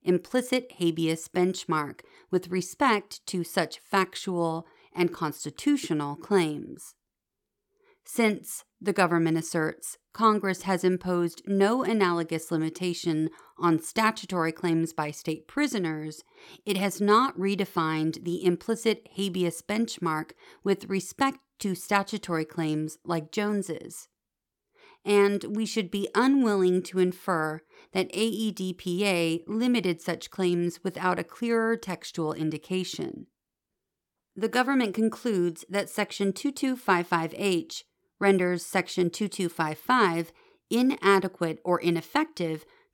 implicit habeas benchmark with respect to such factual and constitutional claims. Since, the government asserts, Congress has imposed no analogous limitation on statutory claims by state prisoners, it has not redefined the implicit habeas benchmark with respect to statutory claims like Jones's. And we should be unwilling to infer that AEDPA limited such claims without a clearer textual indication. The government concludes that Section 2255H renders Section 2255 inadequate or ineffective